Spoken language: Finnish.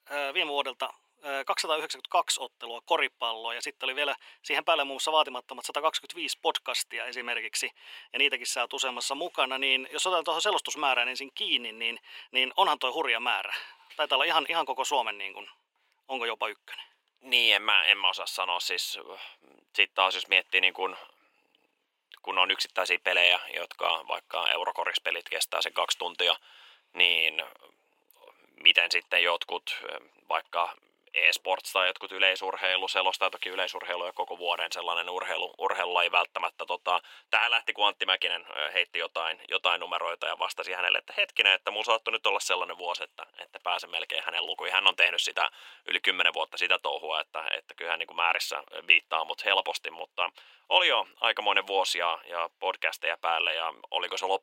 ö, viime vuodelta ö, 292 ottelua koripalloa, ja sitten oli vielä siihen päälle muun muassa vaatimattomat 125 podcastia esimerkiksi, ja niitäkin sä oot useammassa mukana, niin jos otetaan tuohon selostusmäärään ensin kiinni, niin, niin onhan toi hurja määrä. Taitaa olla ihan, ihan koko Suomen, niin kun, onko jopa ykkönen? Niin, en mä, en mä osaa sanoa. Siis sit taas jos miettii... Niin kun kun on yksittäisiä pelejä, jotka vaikka Eurokoris-pelit kestää sen kaksi tuntia, niin miten sitten jotkut, vaikka e-sports tai jotkut yleisurheilu, selostaa toki yleisurheilu ja koko vuoden sellainen urheilu, urheilu ei välttämättä. Tota, tähän lähti, kun Antti Mäkinen heitti jotain, jotain, numeroita ja vastasi hänelle, että hetkinen, että mulla saattoi nyt olla sellainen vuosi, että, että pääsen melkein hänen lukuihin. Hän on tehnyt sitä yli kymmenen vuotta sitä touhua, että, että niin kuin määrissä viittaa mut helposti, mutta oli jo aikamoinen vuosi ja, ja, podcasteja päälle ja oliko se